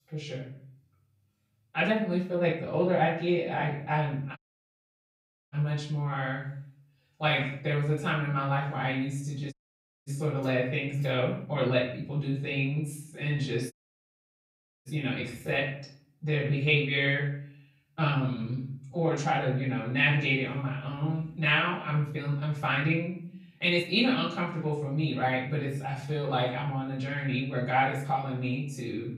for sure i definitely feel like the older i get I, I'm, I'm much more like there was a time in my life where i used to just sort of let things go or let people do things and just you know accept their behavior um, or try to, you know, navigate it on my own. Now I'm feeling I'm finding and it's even uncomfortable for me, right? But it's I feel like I'm on a journey where God is calling me to